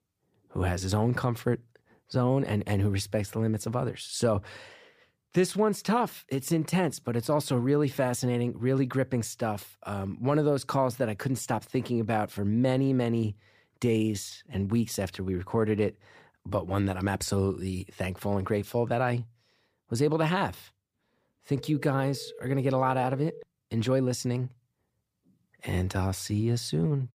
who has his own comfort. Zone and, and who respects the limits of others. So this one's tough, it's intense, but it's also really fascinating, really gripping stuff. Um, one of those calls that I couldn't stop thinking about for many, many days and weeks after we recorded it, but one that I'm absolutely thankful and grateful that I was able to have. think you guys are going to get a lot out of it. Enjoy listening. and I'll see you soon.